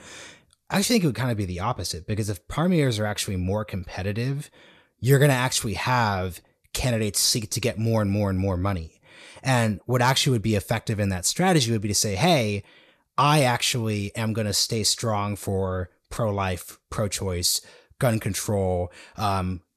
i think it would kind of be the opposite because if primaries are actually more competitive you're going to actually have candidates seek to get more and more and more money and what actually would be effective in that strategy would be to say hey I actually am going to stay strong for pro life, pro choice, gun control, um,